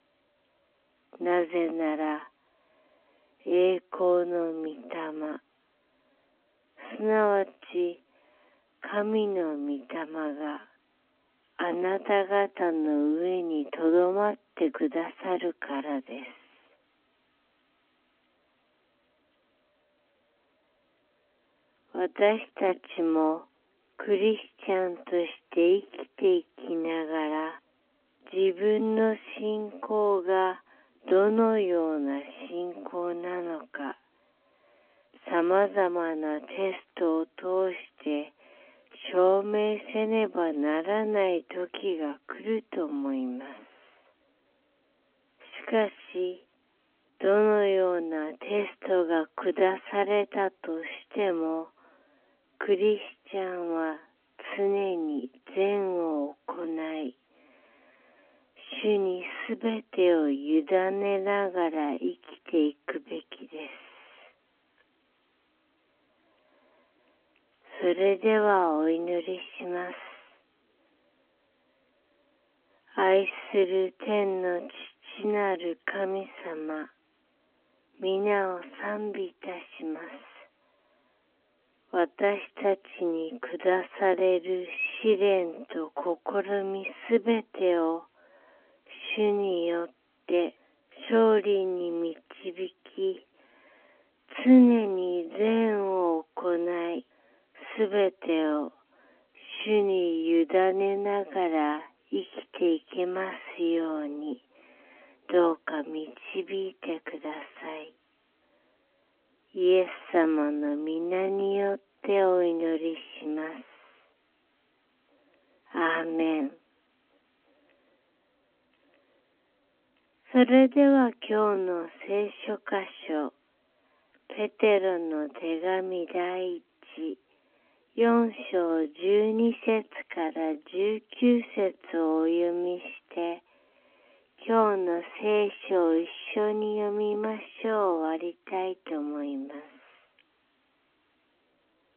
なぜなら栄光の御霊すなわち神の御霊があなた方の上にとどまってくださるからです私たちもクリスチャンとして生きていきながら自分の信仰がどのような信仰なのかさまざまなテストを通して証明せねばならない時が来ると思いますしかしどのようなテストが下されたとしてもクリスチャンは常に善を行い、主にすべてを委ねながら生きていくべきです。それではお祈りします。愛する天の父なる神様、皆を賛美いたします。私たちに下される試練と試みすべてを、主によって勝利に導き、常に善を行い、すべてを主に委ねながら生きていけますように。どうか導いてください。イエス様の皆によってお祈りします。アーメン。それでは今日の聖書箇所、ペテロの手紙第一、四章十二節から十九節をお読みして、今日の聖書を一緒に読みましょう終わりたいと思います。